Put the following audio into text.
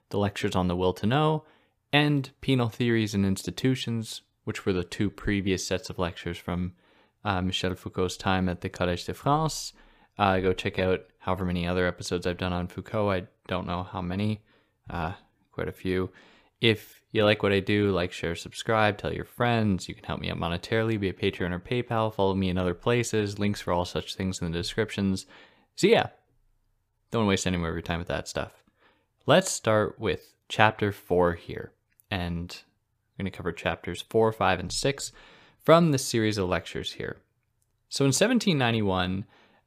the lectures on the will to know and penal theories and in institutions, which were the two previous sets of lectures from uh, michel foucault's time at the collège de france. Uh, go check out however many other episodes i've done on foucault. i don't know how many. Uh, Quite a few if you like what I do like share subscribe tell your friends you can help me out monetarily be a patreon or PayPal follow me in other places links for all such things in the descriptions so yeah don't waste any more of your time with that stuff let's start with chapter four here and I'm going to cover chapters four five and six from this series of lectures here so in 1791